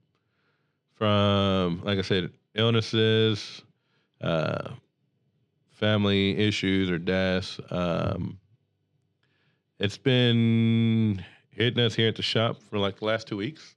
from, like I said, illnesses, uh, family issues or deaths. Um, it's been hitting us here at the shop for like the last two weeks,